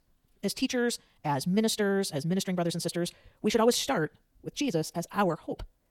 As teachers, as ministers, as ministering brothers and sisters, we should always start with Jesus as our hope.